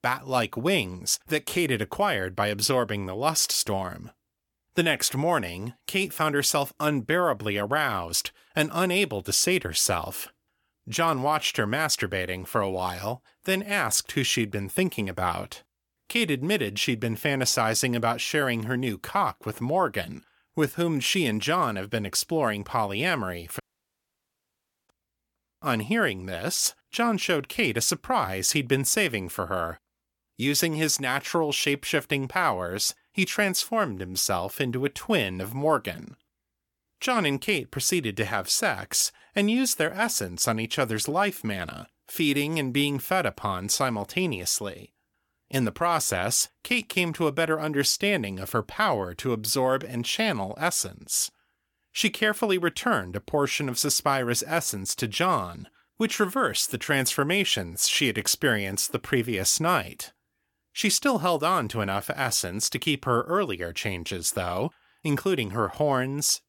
bat-like wings that Kate had acquired by absorbing the lust storm. The next morning, Kate found herself unbearably aroused and unable to sate herself. John watched her masturbating for a while, then asked who she'd been thinking about. Kate admitted she'd been fantasizing about sharing her new cock with Morgan with whom she and john have been exploring polyamory for on hearing this john showed kate a surprise he'd been saving for her using his natural shapeshifting powers he transformed himself into a twin of morgan john and kate proceeded to have sex and used their essence on each other's life mana feeding and being fed upon simultaneously in the process, Kate came to a better understanding of her power to absorb and channel essence. She carefully returned a portion of Suspira's essence to John, which reversed the transformations she had experienced the previous night. She still held on to enough essence to keep her earlier changes, though, including her horns,